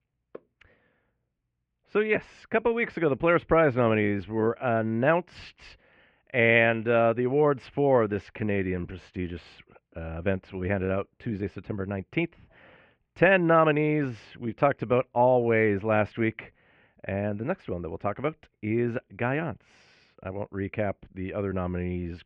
So yes, a couple of weeks ago, the Players' Prize nominees were announced, and uh, the awards for this Canadian prestigious uh, event will be handed out Tuesday, September nineteenth. Ten nominees we've talked about always last week, and the next one that we'll talk about is Gaëtan. I won't recap the other nominees